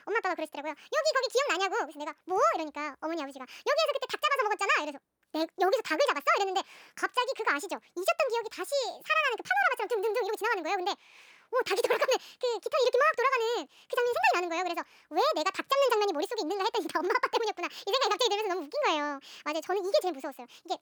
엄마, 아빠가 그러시더라고요. 여기, 거기 기억나냐고. 그래서 내가, 뭐? 이러니까, 어머니, 아버지가. 여기에서 그때 닭 잡아서 먹었잖아? 이래서, 내, 네, 여기서 닭을 잡았어? 이랬는데, 갑자기 그거 아시죠? 잊었던 기억이 다시 살아나는 그 파노라마처럼 둥둥둥 이러고 지나가는 거예요. 근데, 오, 어, 닭이 돌아가는, 그 깃털이 이렇게 막 돌아가는 그 장면이 생각이 나는 거예요. 그래서, 왜 내가 닭 잡는 장면이 머릿속에 있는가 했더니 다 엄마 아빠 때문이었구나. 이 생각이 갑자기 들면서 너무 웃긴 거예요. 맞아요. 저는 이게 제일 무서웠어요. 이게